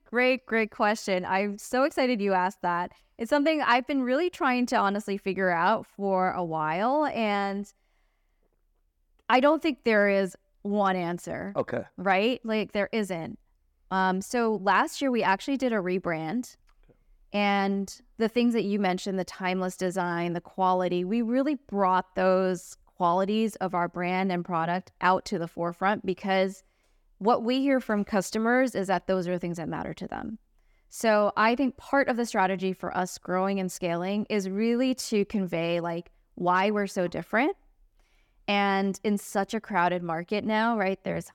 great, great question. I'm so excited you asked that. It's something I've been really trying to honestly figure out for a while, and I don't think there is one answer. Okay. Right? Like there isn't. Um So last year we actually did a rebrand, okay. and the things that you mentioned—the timeless design, the quality—we really brought those qualities of our brand and product out to the forefront because what we hear from customers is that those are things that matter to them. So, I think part of the strategy for us growing and scaling is really to convey like why we're so different. And in such a crowded market now, right? There's